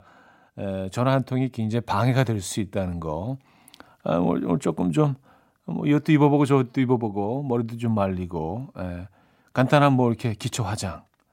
에, 전화 한 통이 굉장히 방해가 될수 있다는 거. 아, 뭐, 조금 좀, 뭐, 이것도 입어보고 저것도 입어보고, 머리도 좀 말리고, 예. 간단한 뭐, 이렇게 기초 화장.